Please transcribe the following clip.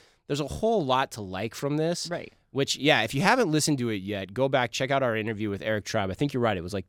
there's a whole lot to like from this, right? Which, yeah, if you haven't listened to it yet, go back check out our interview with Eric Tribe. I think you're right; it was like